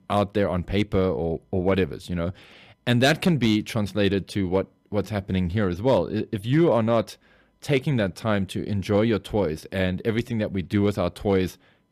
out there on paper or or whatever's you know, and that can be translated to what, what's happening here as well. If you are not taking that time to enjoy your toys and everything that we do with our toys